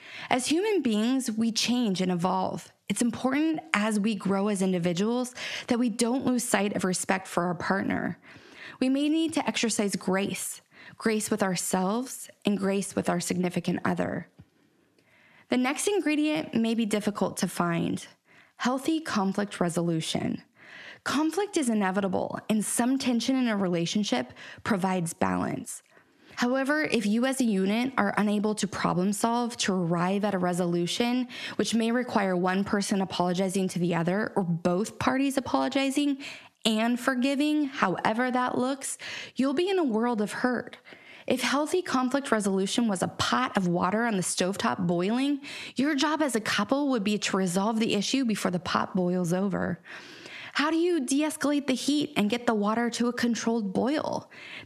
As human beings, we change and evolve. It's important as we grow as individuals that we don't lose sight of respect for our partner. We may need to exercise grace, grace with ourselves, and grace with our significant other. The next ingredient may be difficult to find healthy conflict resolution. Conflict is inevitable, and some tension in a relationship provides balance. However, if you as a unit are unable to problem solve to arrive at a resolution, which may require one person apologizing to the other or both parties apologizing and forgiving, however that looks, you'll be in a world of hurt. If healthy conflict resolution was a pot of water on the stovetop boiling, your job as a couple would be to resolve the issue before the pot boils over. How do you de escalate the heat and get the water to a controlled boil?